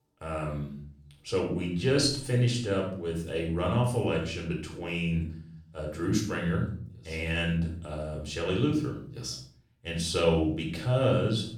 Um, so, we just finished up with a runoff election between uh, Drew Springer yes. and uh, Shelley Luther. Yes. And so, because